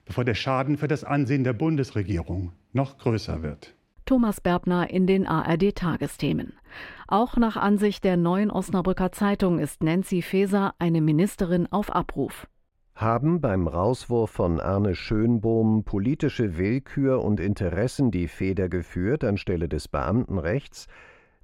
bevor der Schaden für das Ansehen der Bundesregierung noch größer wird. Thomas Berbner in den ARD-Tagesthemen. Auch nach Ansicht der neuen Osnabrücker Zeitung ist Nancy Faeser eine Ministerin auf Abruf. Haben beim Rauswurf von Arne Schönbohm politische Willkür und Interessen die Feder geführt anstelle des Beamtenrechts?